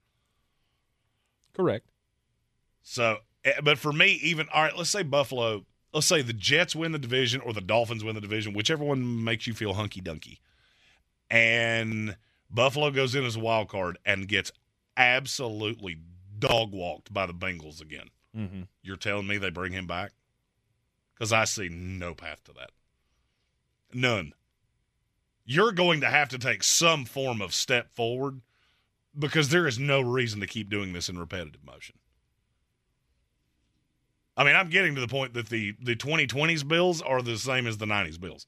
Correct. So, but for me, even, all right, let's say Buffalo, let's say the Jets win the division or the Dolphins win the division, whichever one makes you feel hunky dunky. And Buffalo goes in as a wild card and gets absolutely dog walked by the Bengals again. Mm-hmm. You're telling me they bring him back? Because I see no path to that. None. You're going to have to take some form of step forward because there is no reason to keep doing this in repetitive motion i mean i'm getting to the point that the the 2020s bills are the same as the 90s bills